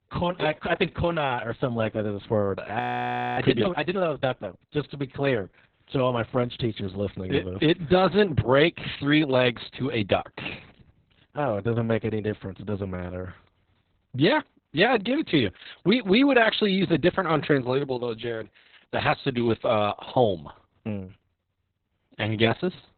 Con- it, I, I think conard or something like that is a swear word. I could did be. know. I did know that was duck, though. Just to be clear, to all my French teachers listening it, to this, it doesn't break three legs to a duck. Oh, it doesn't make any difference. It doesn't matter, yeah, yeah, I'd give it to you we We would actually use a different untranslatable though Jared, that has to do with uh home mm. any guesses uh